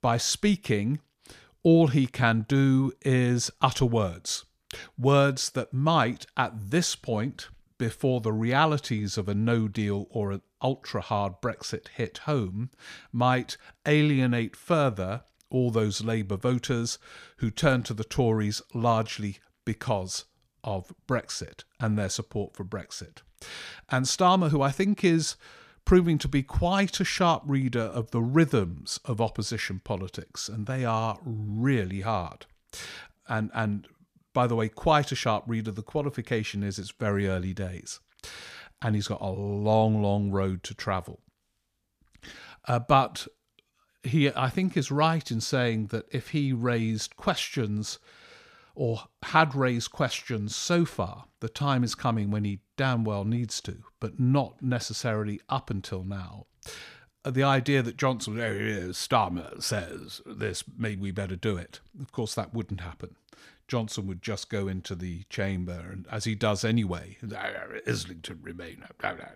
by speaking, all he can do is utter words. Words that might, at this point, before the realities of a no-deal or an ultra hard Brexit hit home might alienate further all those Labour voters who turn to the Tories largely because of Brexit and their support for Brexit. And Starmer, who I think is proving to be quite a sharp reader of the rhythms of opposition politics, and they are really hard. And and by the way, quite a sharp reader. The qualification is it's very early days, and he's got a long, long road to travel. Uh, but he, I think, is right in saying that if he raised questions, or had raised questions so far, the time is coming when he damn well needs to. But not necessarily up until now. Uh, the idea that Johnson Starmer says this, maybe we better do it. Of course, that wouldn't happen. Johnson would just go into the chamber as he does anyway Islington remain